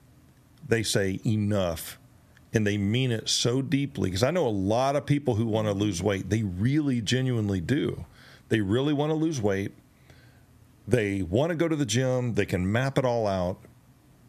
they say enough and they mean it so deeply cuz i know a lot of people who want to lose weight they really genuinely do they really want to lose weight they want to go to the gym they can map it all out